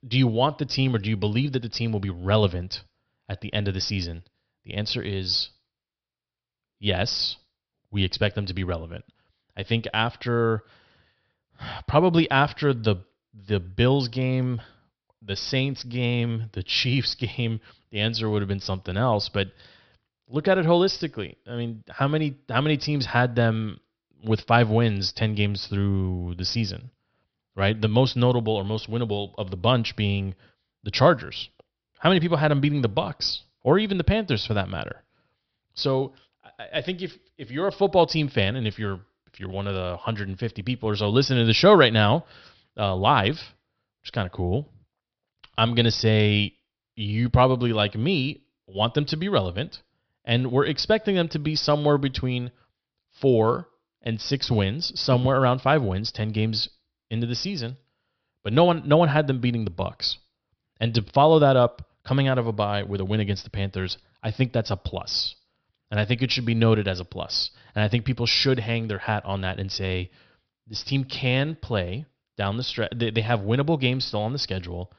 do you want the team or do you believe that the team will be relevant at the end of the season the answer is yes we expect them to be relevant. I think after probably after the the Bills game, the Saints game, the Chiefs game, the answer would have been something else, but look at it holistically. I mean, how many how many teams had them with five wins 10 games through the season, right? The most notable or most winnable of the bunch being the Chargers. How many people had them beating the Bucks or even the Panthers for that matter. So I think if if you're a football team fan and if you're if you're one of the 150 people or so listening to the show right now, uh live, which is kind of cool, I'm gonna say you probably like me want them to be relevant. And we're expecting them to be somewhere between four and six wins, somewhere around five wins, ten games into the season. But no one no one had them beating the Bucks, And to follow that up coming out of a bye with a win against the Panthers, I think that's a plus. And I think it should be noted as a plus. And I think people should hang their hat on that and say this team can play down the stretch. They have winnable games still on the schedule.